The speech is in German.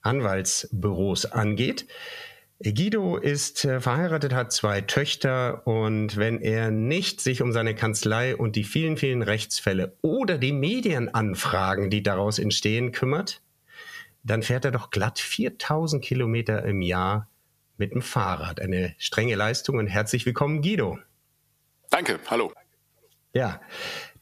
Anwaltsbüros angeht. Guido ist äh, verheiratet, hat zwei Töchter und wenn er nicht sich um seine Kanzlei und die vielen, vielen Rechtsfälle oder die Medienanfragen, die daraus entstehen, kümmert, dann fährt er doch glatt 4000 Kilometer im Jahr mit dem Fahrrad. Eine strenge Leistung und herzlich willkommen, Guido. Danke, hallo. Ja,